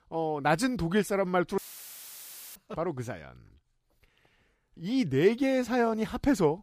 어, 낮은 독일 사람 말투로 바로 그 사연. 이네 개의 사연이 합해서